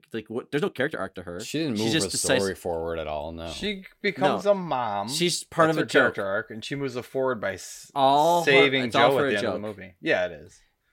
like. There's no character arc to her. She didn't move the story forward at all. No, she becomes a mom. She's part of a character arc, and she moves it forward by saving Joe at the end of the movie. Yeah, it is.